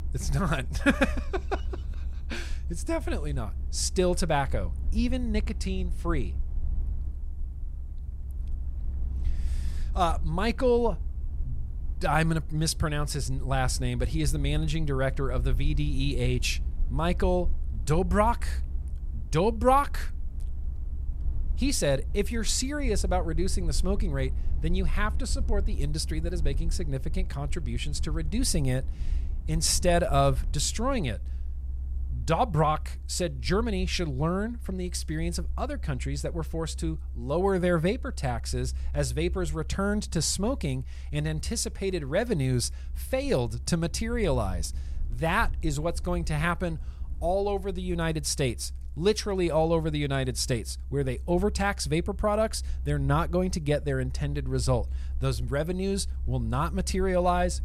it's not it's definitely not still tobacco even nicotine free uh, michael I'm going to mispronounce his last name, but he is the managing director of the VDEH, Michael Dobrock. Dobrock? He said if you're serious about reducing the smoking rate, then you have to support the industry that is making significant contributions to reducing it instead of destroying it. Dobrock said Germany should learn from the experience of other countries that were forced to lower their vapor taxes as vapors returned to smoking and anticipated revenues failed to materialize. That is what's going to happen all over the United States, literally all over the United States, where they overtax vapor products, they're not going to get their intended result. Those revenues will not materialize.